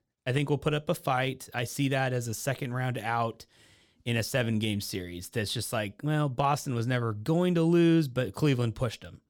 i think we'll put up a fight i see that as a second round out in a seven game series that's just like well boston was never going to lose but cleveland pushed them